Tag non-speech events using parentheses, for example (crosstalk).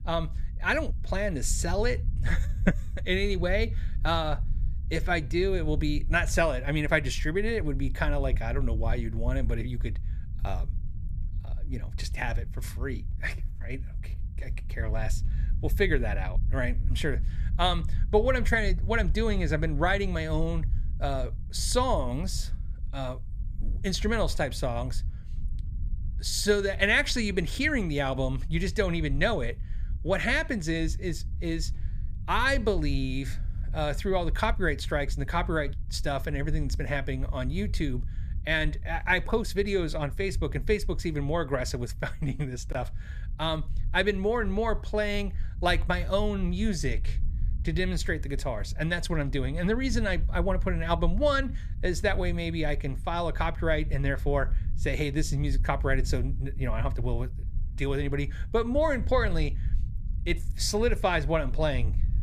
Um, I don't plan to sell it (laughs) in any way. Uh, if I do, it will be not sell it. I mean, if I distributed it, it would be kind of like, I don't know why you'd want it, but if you could, um, uh, uh, you know, just have it for free, (laughs) right. Okay. I could care less. We'll figure that out, right? I'm sure. Um, but what I'm trying to what I'm doing is I've been writing my own uh songs, uh instrumentals type songs, so that and actually you've been hearing the album, you just don't even know it. What happens is is is I believe, uh, through all the copyright strikes and the copyright stuff and everything that's been happening on YouTube. And I post videos on Facebook, and Facebook's even more aggressive with finding this stuff. Um, I've been more and more playing like my own music to demonstrate the guitars, and that's what I'm doing. And the reason I, I want to put an album one is that way maybe I can file a copyright and therefore say, hey, this is music copyrighted, so you know I don't have to deal with anybody. But more importantly, it solidifies what I'm playing.